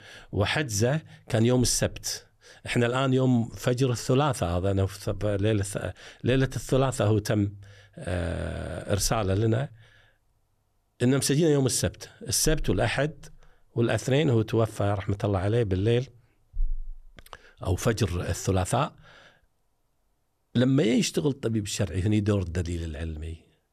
وحجزه كان يوم السبت احنا الان يوم فجر الثلاثاء هذا ليله ليله الثلاثاء هو تم ارساله لنا ان مسجين يوم السبت السبت والاحد والاثنين هو توفى رحمه الله عليه بالليل او فجر الثلاثاء لما يشتغل الطبيب الشرعي هني دور الدليل العلمي